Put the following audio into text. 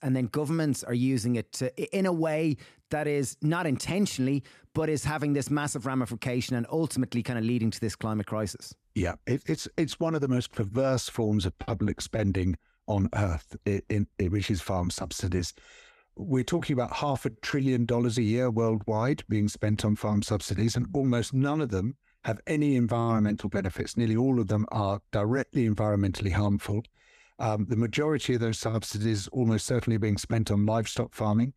and then governments are using it to, in a way that is not intentionally, but is having this massive ramification and ultimately kind of leading to this climate crisis? Yeah, it, it's it's one of the most perverse forms of public spending on earth. It in, reaches in, farm subsidies. We're talking about half a trillion dollars a year worldwide being spent on farm subsidies, and almost none of them. Have any environmental benefits. Nearly all of them are directly environmentally harmful. Um, the majority of those subsidies almost certainly being spent on livestock farming.